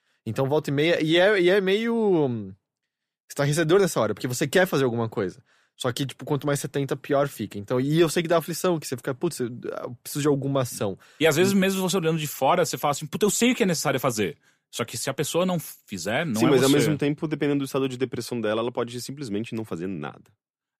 Então, volta e meia, e é, e é meio. estarrecedor nessa hora, porque você quer fazer alguma coisa. Só que, tipo, quanto mais você tenta, pior fica. Então, e eu sei que dá aflição, que você fica, putz, preciso de alguma ação. E às vezes, mesmo você olhando de fora, você fala assim: putz, eu sei o que é necessário fazer. Só que se a pessoa não fizer, não. Sim, é mas você. ao mesmo tempo, dependendo do estado de depressão dela, ela pode simplesmente não fazer nada.